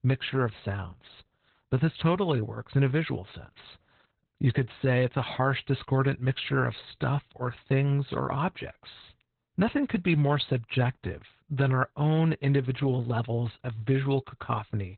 mixture of sounds. But this totally works in a visual sense. You could say it's a harsh, discordant mixture of stuff or things or objects. Nothing could be more subjective than our own individual levels of visual cacophony